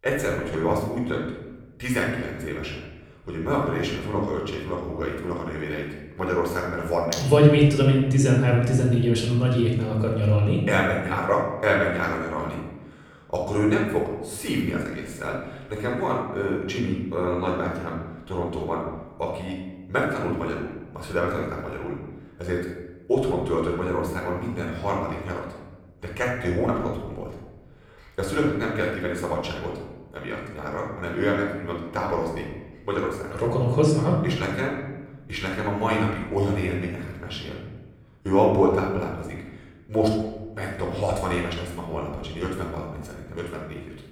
egyszer, hogyha ő az úgy dönt, 19 évesen, hogy meg akarja -e az unoka öccseit, unoka hugait, unoka nővéreit Magyarországon, mert van neki. Vagy mit tudom én, 13-14 évesen a nagy akar nyaralni. Elmegy nyárra, elmegy nyárra nyaralni, akkor ő nem fog szívni az egésszel. Nekem van uh, Jimmy uh, nagybátyám Torontóban, aki megtanult magyarul, már szüleim megtanulták magyarul, ezért otthon töltött Magyarországon minden harmadik nyarat, de kettő hónapot otthon volt. A szülőknek nem kellett kivenni szabadságot emiatt nyárra, hanem ő elment, úgymond, táborozni Magyarországon. A rokonokhoz, aha. És nekem, és nekem a mai napig olyan élményeket mesél. Ő abból táplálkozik. Most, nem tudom, 60 éves lesz ma holnap a Jimmy, 50 valamennyi szerintem, 54-öt.